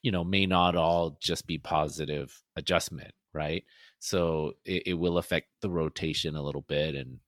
you know may not all just be positive adjustment right so it, it will affect the rotation a little bit and